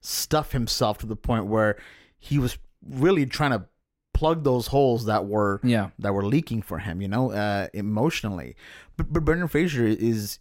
stuff himself to the point where he was really trying to plug those holes that were yeah. that were leaking for him you know uh, emotionally but, but bernard frazier is